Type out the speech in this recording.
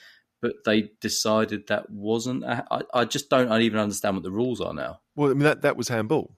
But they decided that wasn't. A, I, I just don't even understand what the rules are now. Well, I mean that, that was handball,